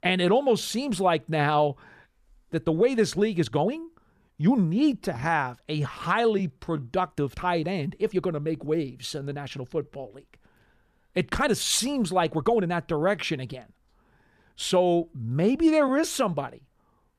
And it almost seems like now that the way this league is going, you need to have a highly productive tight end if you're going to make waves in the National Football League. It kind of seems like we're going in that direction again. So, maybe there is somebody